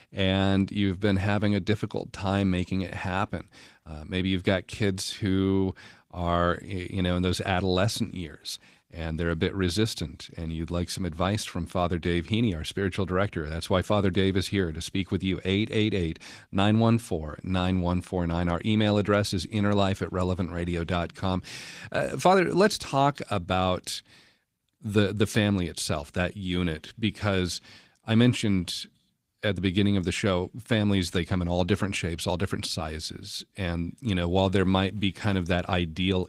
and you've been having a difficult time making it happen. Uh, maybe you've got kids who. Are you know in those adolescent years and they're a bit resistant, and you'd like some advice from Father Dave Heaney, our spiritual director? That's why Father Dave is here to speak with you. 888 914 9149. Our email address is innerlife at uh, Father, let's talk about the, the family itself, that unit, because I mentioned at the beginning of the show families they come in all different shapes all different sizes and you know while there might be kind of that ideal